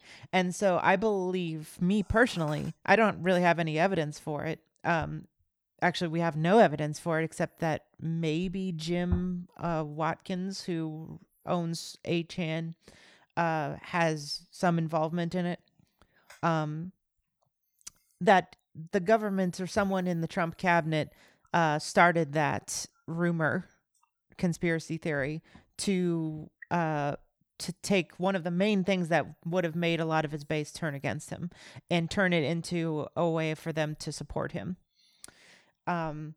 and so I believe me personally, I don't really have any evidence for it um, actually, we have no evidence for it except that maybe jim uh, Watkins, who owns achan uh has some involvement in it um, that the government or someone in the Trump cabinet uh, started that rumor conspiracy theory to uh to take one of the main things that would have made a lot of his base turn against him and turn it into a way for them to support him um